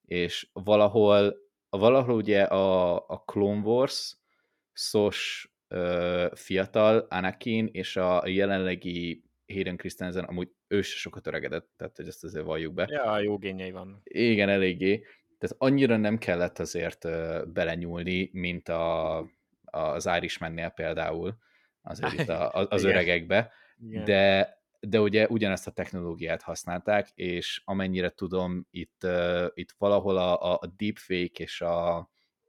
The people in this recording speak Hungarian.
És valahol, valahol ugye a, a Clone Wars szos fiatal Anakin és a jelenlegi héden Christensen, amúgy ő se sokat öregedett, tehát hogy ezt azért valljuk be. Ja, jó gényei van. Igen, eléggé. Tehát annyira nem kellett azért belenyúlni, mint a, az irishman például, azért itt az, az öregekbe, Igen. Igen. de de ugye ugyanezt a technológiát használták, és amennyire tudom, itt, itt valahol a, a deepfake és, a,